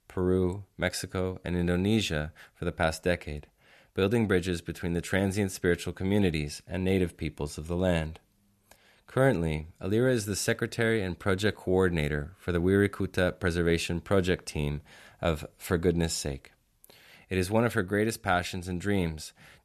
Peru, Mexico, and Indonesia for the past decade, building bridges between the transient spiritual communities and native peoples of the land. Currently, Alira is the secretary and project coordinator for the Wirikuta Preservation Project team of For Goodness' sake. It is one of her greatest passions and dreams